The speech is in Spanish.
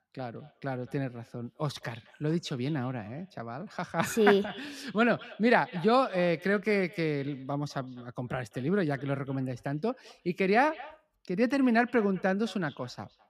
Claro, claro, tienes razón. Óscar, lo he dicho bien ahora, ¿eh, chaval? sí. Bueno, mira, yo eh, creo que, que vamos a, a comprar este libro, ya que lo recomendáis tanto. Y quería, quería terminar preguntándos una cosa.